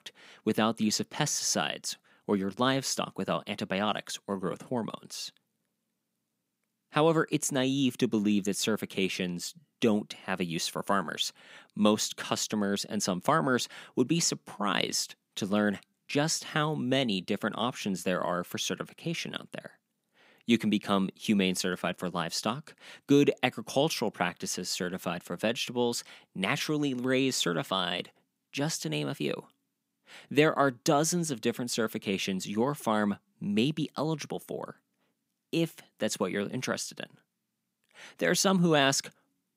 without the use of pesticides or your livestock without antibiotics or growth hormones. However, it's naive to believe that certifications don't have a use for farmers. Most customers and some farmers would be surprised to learn just how many different options there are for certification out there. You can become humane certified for livestock, good agricultural practices certified for vegetables, naturally raised certified, just to name a few. There are dozens of different certifications your farm may be eligible for, if that's what you're interested in. There are some who ask